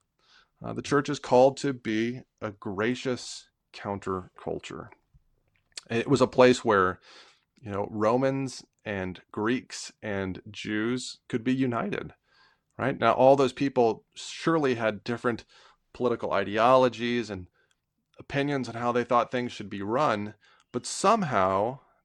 Uh, the church is called to be a gracious counterculture. It was a place where, you know, Romans and Greeks and Jews could be united, right? Now, all those people surely had different political ideologies and opinions on how they thought things should be run, but somehow